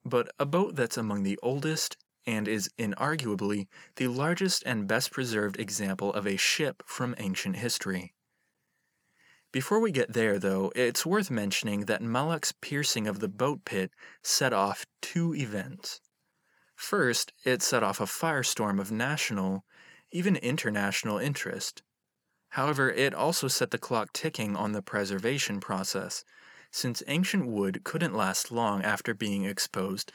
but a boat that's among the oldest. And is inarguably the largest and best preserved example of a ship from ancient history. Before we get there, though, it's worth mentioning that Malak's piercing of the boat pit set off two events. First, it set off a firestorm of national, even international interest. However, it also set the clock ticking on the preservation process since ancient wood couldn't last long after being exposed